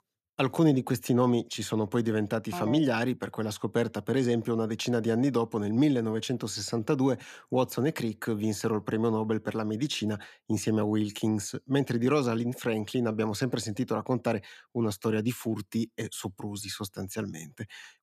Alcuni di questi nomi ci sono poi diventati familiari, per quella scoperta per esempio una decina di anni dopo, nel 1962, Watson e Crick vinsero il premio Nobel per la medicina insieme a Wilkins, mentre di Rosalind Franklin abbiamo sempre sentito raccontare una storia di furti e soprusi sostanzialmente.